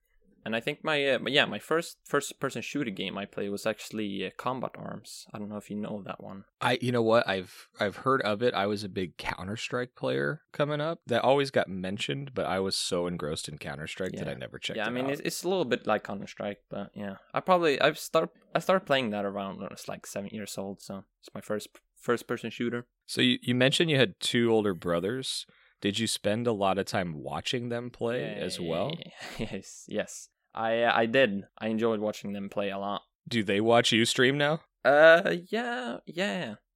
And I think my uh, yeah, my first, first person shooter game I played was actually uh, Combat Arms. I don't know if you know that one. I you know what? I've I've heard of it. I was a big Counter-Strike player coming up. That always got mentioned, but I was so engrossed in Counter-Strike yeah. that I never checked yeah, it out. Yeah, I mean, out. it's a little bit like Counter-Strike, but yeah. I probably I started I started playing that around when I was like 7 years old, so it's my first first person shooter. So you you mentioned you had two older brothers. Did you spend a lot of time watching them play as well? Yes, yes. I uh, I did. I enjoyed watching them play a lot. Do they watch you stream now? Uh yeah, yeah.